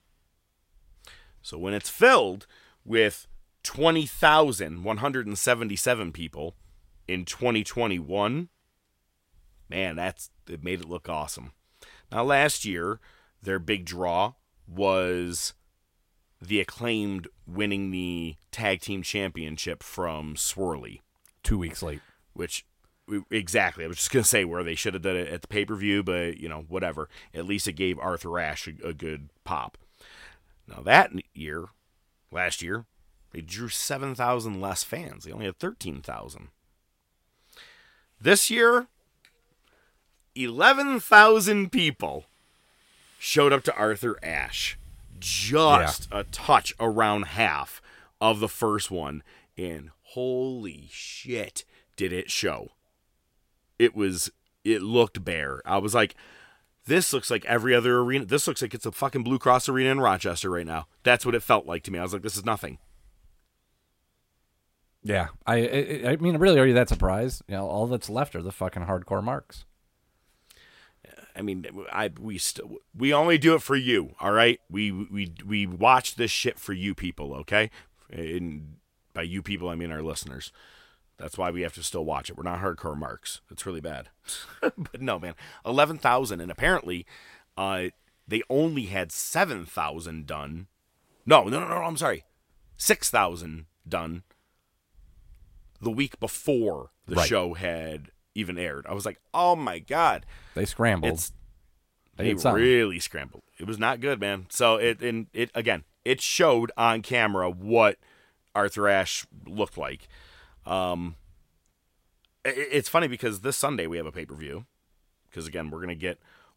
So when it's filled with twenty thousand one hundred and seventy-seven people in twenty twenty one. Man, that's it made it look awesome. Now, last year, their big draw was the acclaimed winning the tag team championship from Swirly two weeks late. Which exactly I was just going to say where they should have done it at the pay per view, but you know, whatever. At least it gave Arthur Ashe a, a good pop. Now, that year, last year, they drew 7,000 less fans, they only had 13,000. This year. Eleven thousand people showed up to Arthur Ashe. Just yeah. a touch around half of the first one, and holy shit, did it show! It was. It looked bare. I was like, "This looks like every other arena. This looks like it's a fucking Blue Cross Arena in Rochester right now." That's what it felt like to me. I was like, "This is nothing." Yeah, I. I, I mean, really, are you that surprised? You know, all that's left are the fucking hardcore marks. I mean, I we st- we only do it for you, all right? We we we watch this shit for you people, okay? And by you people, I mean our listeners. That's why we have to still watch it. We're not hardcore marks. It's really bad, but no, man, eleven thousand, and apparently, uh, they only had seven thousand done. No, no, no, no, no. I'm sorry, six thousand done. The week before the right. show had even aired. I was like, Oh my God, they scrambled. It's, they they really scrambled. It was not good, man. So it, and it, again, it showed on camera what Arthur Ashe looked like. Um, it, it's funny because this Sunday we have a pay-per-view because again, we're going to get